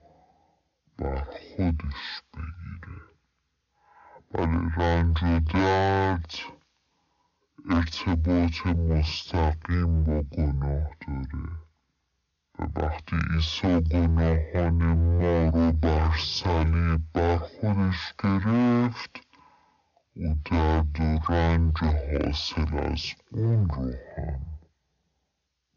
بر خودش بگیره بله رنج و درد ارتباط مستقیم با گناه داره و وقتی عیسی گناهان ما رو بر صلیب بر خودش گرفت و درد و رنج حاصل از اون رو هم